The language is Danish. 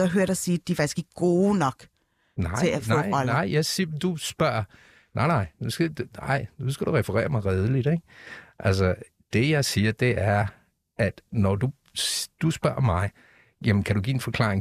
jeg hører dig sige, at de er faktisk ikke gode nok nej, til at få Nej, roller. nej, jeg siger, du spørger. Nej, nej, nu skal, nej, nu skal du referere mig redeligt. Ikke? Altså, det jeg siger, det er, at når du, du spørger mig, Jamen, kan du give en forklaring